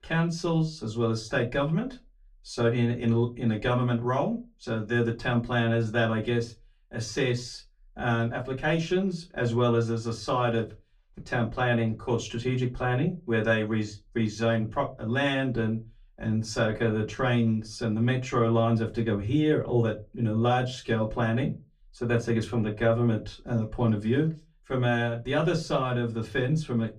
councils, as well as state government. So in, in, in a government role, so they're the town planners that I guess assess um, applications, as well as as a side of the town planning called strategic planning, where they re- rezone prop- land and and say so, okay, the trains and the metro lines have to go here. All that you know, large scale planning. So that's I guess from the government uh, point of view. From a, the other side of the fence, from a